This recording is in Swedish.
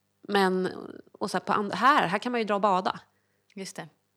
Men och så här, på and- här, här kan man ju dra och bada. Just det.